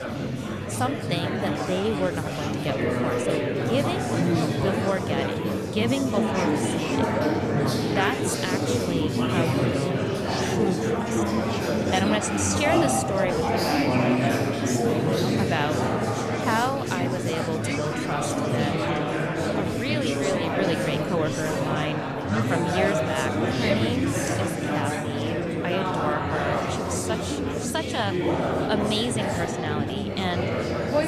something that they were not going to get before. So giving before getting, giving before receiving, that's actually how you build true trust. And I'm gonna share this story with you guys right now about how I was able to build trust with a really, really, really great coworker of mine from years back. Her name is Kathy. I adore her. She was such such a Amazing personality. And